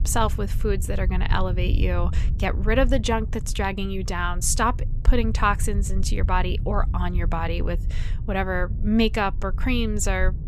with foods that are going to elevate you. Get rid of the junk that's dragging you down. Stop putting toxins into your body or on your body with whatever makeup or creams or